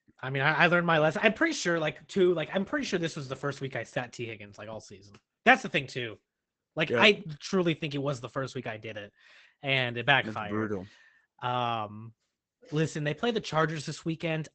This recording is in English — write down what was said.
i mean I, I learned my lesson i'm pretty sure like two like i'm pretty sure this was the first week i sat t higgins like all season that's the thing too like yeah. i truly think it was the first week i did it and it backfired that's brutal um listen they play the chargers this weekend